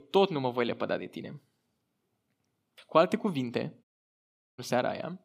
tot nu mă voi lepăda de tine. Cu alte cuvinte, Petru în seara aia,